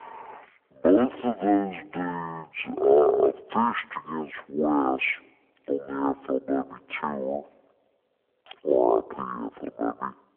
both of those dudes, I, I fished against Wes on the FLW tour, R.I.P. FLW,